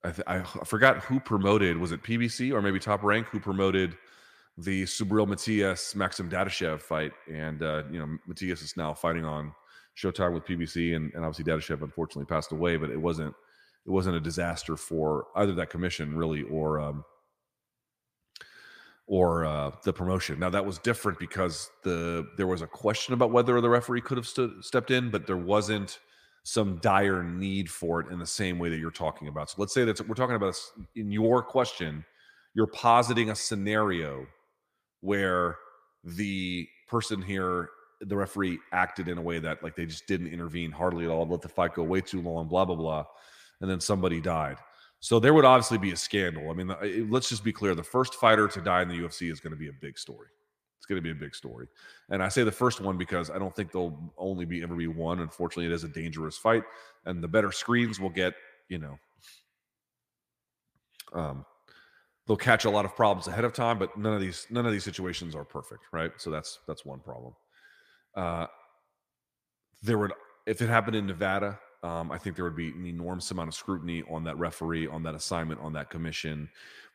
I, th- I forgot who promoted. Was it PBC or maybe Top Rank who promoted? The Subril Matias Maxim Dadashev fight, and uh, you know Matias is now fighting on Showtime with PBC, and, and obviously Dadashev unfortunately passed away, but it wasn't it wasn't a disaster for either that commission really or um, or uh, the promotion. Now that was different because the there was a question about whether the referee could have st- stepped in, but there wasn't some dire need for it in the same way that you're talking about. So let's say that we're talking about a, in your question, you're positing a scenario where the person here the referee acted in a way that like they just didn't intervene hardly at all let the fight go way too long blah blah blah and then somebody died. So there would obviously be a scandal. I mean let's just be clear, the first fighter to die in the UFC is going to be a big story. It's going to be a big story. And I say the first one because I don't think they'll only be ever be one unfortunately it is a dangerous fight and the better screens will get, you know. um they'll catch a lot of problems ahead of time but none of these none of these situations are perfect right so that's that's one problem uh there would if it happened in nevada um i think there would be an enormous amount of scrutiny on that referee on that assignment on that commission